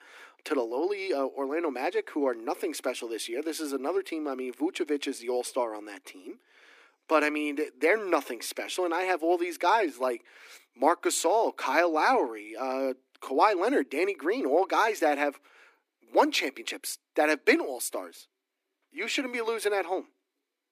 to the lowly uh, Orlando Magic, who are nothing special this year. This is another team. I mean, Vucevic is the All Star on that team, but I mean, they're nothing special. And I have all these guys like Mark Gasol, Kyle Lowry, uh, Kawhi Leonard, Danny Green, all guys that have won championships, that have been All Stars. You shouldn't be losing at home.